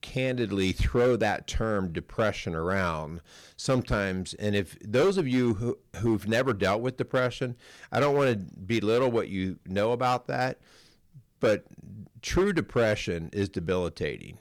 candidly throw that term depression around sometimes. And if those of you who, who've never dealt with depression, I don't want to belittle what you know about that. But true depression is debilitating.